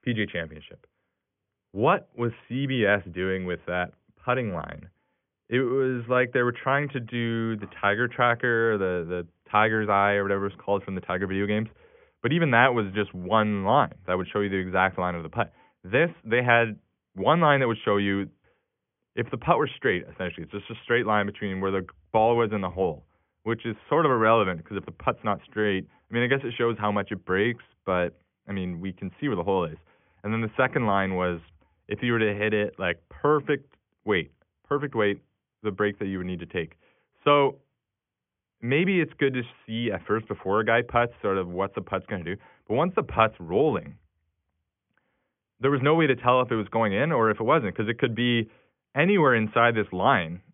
PGA Championship: what was CBS doing with that putting line? It was like they were trying to do the Tiger Tracker, the the Tiger's Eye, or whatever it's called from the Tiger video games. But even that was just one line that would show you the exact line of the putt. This they had. One line that would show you if the putt were straight, essentially, it's just a straight line between where the ball was and the hole, which is sort of irrelevant because if the putt's not straight, I mean, I guess it shows how much it breaks, but I mean, we can see where the hole is. And then the second line was if you were to hit it like perfect weight, perfect weight, the break that you would need to take. So maybe it's good to see at first before a guy puts sort of what the putt's going to do. But once the putt's rolling, there was no way to tell if it was going in or if it wasn't, because it could be anywhere inside this line,